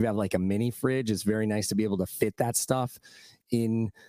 you have like a mini fridge, it's very nice to be able to fit that stuff in